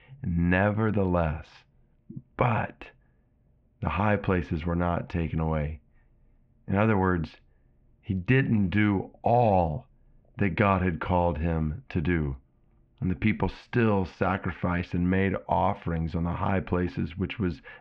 nevertheless but the high places were not taken away in other words he didn't do all that god had called him to do and the people still sacrificed and made offerings on the high places which was